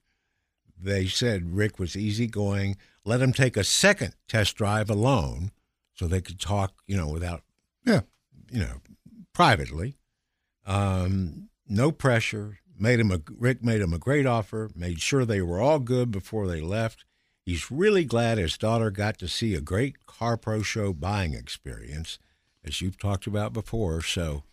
they said rick was easygoing. let him take a second test drive alone so they could talk, you know, without, yeah. you know, privately. Um, no pressure. Made him a Rick made him a great offer, made sure they were all good before they left. He's really glad his daughter got to see a great car pro show buying experience, as you've talked about before. So